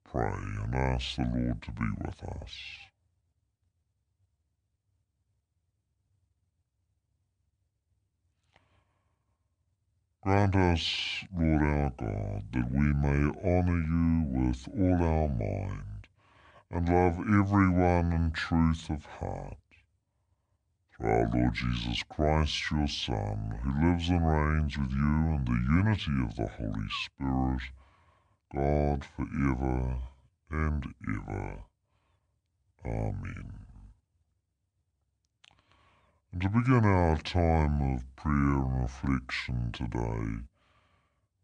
pray and ask the Lord to be with us. Grant us, Lord our God, that we may honour you with all our mind and love everyone in truth of heart. For our Lord Jesus Christ, your Son, who lives and reigns with you in the unity of the Holy Spirit, God, for ever and ever. Amen. And to begin our time of prayer and reflection today,